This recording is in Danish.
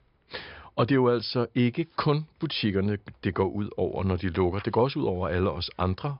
Og det er jo altså ikke kun butikkerne, det går ud over, når de lukker. Det går også ud over alle os andre